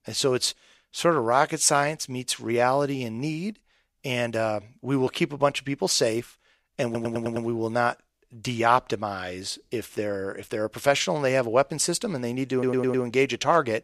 and so it's sort of rocket science meets reality and need and uh we will keep a bunch of people safe and we will not de-optimize if they're if they're a professional and they have a weapon system and they need to engage a target